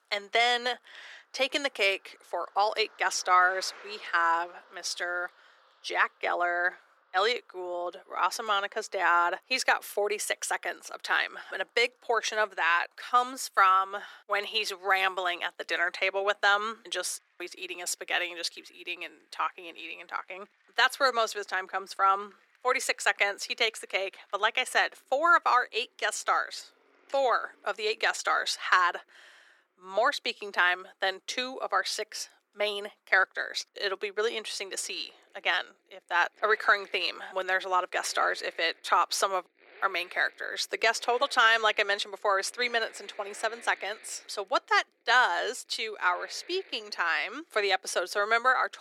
And then taking the cake for all eight guest stars, we have Mr. Jack Geller. Elliot Gould, Ross and Monica's dad, he's got 46 seconds of time. And a big portion of that comes from when he's rambling at the dinner table with them and just he's eating a spaghetti and just keeps eating and talking and eating and talking. That's where most of his time comes from. 46 seconds, he takes the cake. But like I said, four of our eight guest stars, four of the eight guest stars had more speaking time than two of our six main characters it'll be really interesting to see again if that a recurring theme when there's a lot of guest stars if it chops some of our main characters the guest total time like i mentioned before is three minutes and 27 seconds so what that does to our speaking time for the episode so remember our